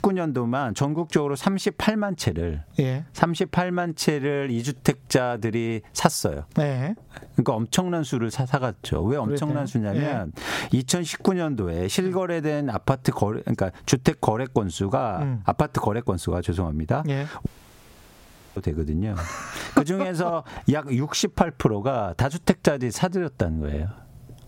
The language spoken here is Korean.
2019년도만 전국적으로 38만 채를 예. 38만 채를 이주택자들이 샀어요. 예. 그러니까 엄청난 수를 사사갔죠. 왜 엄청난 그랬어요? 수냐면 예. 2019년도에 실거래된 아파트 거래 그러니까 주택 거래 건수가 음. 아파트 거래 건수가 죄송합니다 예. 정도 되거든요. 그 중에서 약 68%가 다주택자들이 사들였다는 거예요.